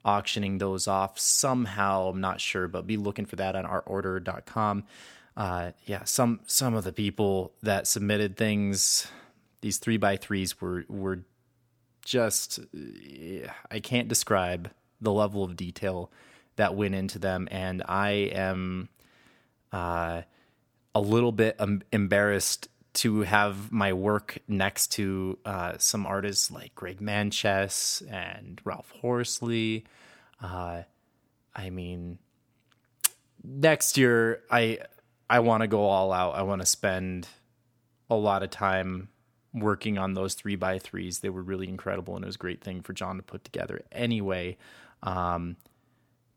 auctioning those off somehow. I'm not sure, but be looking for that on artorder.com. Uh, yeah, some some of the people that submitted things, these three by threes were were just. I can't describe the level of detail that went into them, and I am uh, a little bit embarrassed to have my work next to uh, some artists like Greg Manchess and Ralph Horsley. Uh, I mean, next year, I. I wanna go all out. I want to spend a lot of time working on those three by threes. They were really incredible and it was a great thing for John to put together anyway. Um